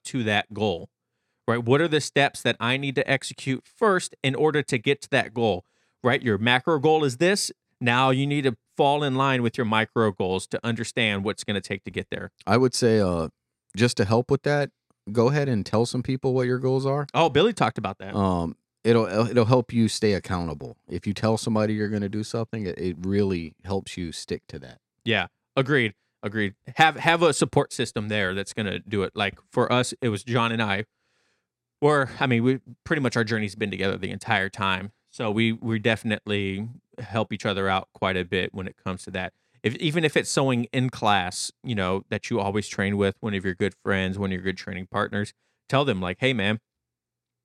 to that goal right what are the steps that i need to execute first in order to get to that goal right your macro goal is this now you need to fall in line with your micro goals to understand what's going to take to get there i would say uh just to help with that go ahead and tell some people what your goals are oh billy talked about that um it'll it'll help you stay accountable if you tell somebody you're going to do something it, it really helps you stick to that yeah agreed agreed have have a support system there that's going to do it like for us it was john and i or i mean we pretty much our journey's been together the entire time so we, we definitely help each other out quite a bit when it comes to that If even if it's sewing in class you know that you always train with one of your good friends one of your good training partners tell them like hey man